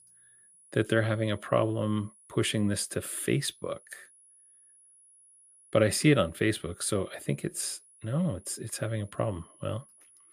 that they're having a problem pushing this to Facebook, but I see it on Facebook, so I think it's no, it's it's having a problem. Well,